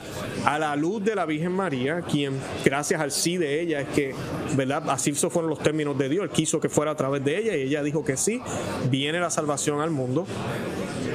a la luz de la Virgen María, quien gracias al sí de ella es que verdad, así fueron los términos de Dios, Él quiso que fuera a través de ella y ella dijo que sí. Viene la salvación al mundo.